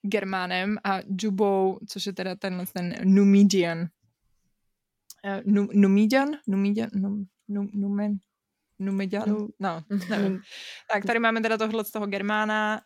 Germánem a Jubou, což je teda tenhle ten Numidian. Uh, Numidian? Numidian? Num, num, numen? Numidian? No, nevím. Tak tady máme teda tohle z toho Germána